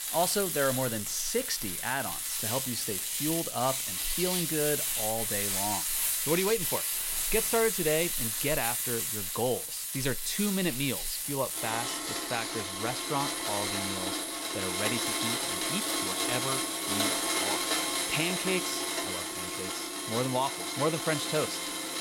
Also, there are more than 60 add ons to help you stay fueled up and feeling good all day long. So, what are you waiting for? Get started today and get after your goals. These are two minute meals, fuel up fast with Factor's restaurant quality meals that are ready to heat and eat wherever you are. Are pancakes. I love pancakes more than waffles, more than French toast.